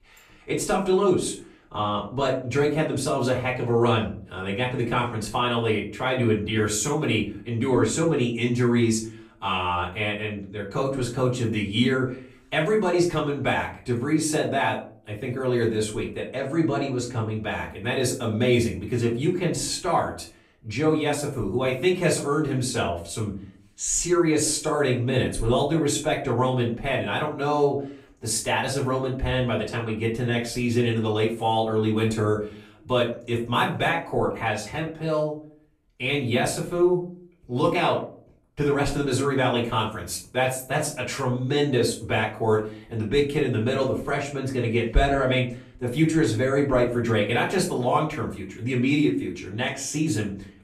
It's tough to lose. Uh, but Drake had themselves a heck of a run. Uh, they got to the conference final. They tried to so many, endure so many injuries uh, and, and their coach was coach of the year. Everybody's coming back. DeVries said that, I think, earlier this week, that everybody was coming back. And that is amazing because if you can start. Joe Yesufu who I think has earned himself some serious starting minutes with all due respect to Roman Penn and I don't know the status of Roman Penn by the time we get to next season into the late fall early winter but if my backcourt has hemp pill and Yesufu look out to the rest of the Missouri Valley Conference, that's that's a tremendous backcourt, and the big kid in the middle, the freshman's going to get better. I mean, the future is very bright for Drake, and not just the long-term future, the immediate future. Next season